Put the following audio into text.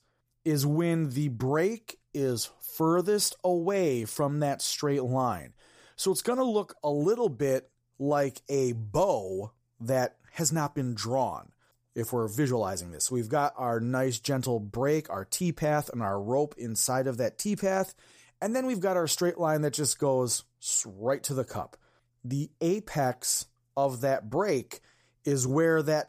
is when the break is furthest away from that straight line. So it's going to look a little bit like a bow that has not been drawn. If we're visualizing this, we've got our nice gentle break, our T path, and our rope inside of that T path. And then we've got our straight line that just goes right to the cup. The apex of that break is where that